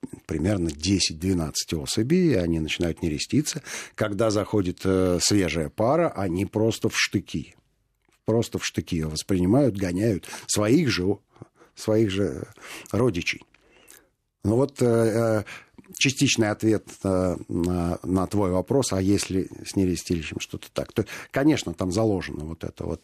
примерно 10-12 особей, и они начинают нереститься. Когда заходит э, свежая пара, они просто в штыки. Просто в штыки воспринимают, гоняют своих же, своих же родичей. Ну вот. Э, Частичный ответ э, на, на твой вопрос, а если с нерестилищем что-то так, то, конечно, там заложена вот эта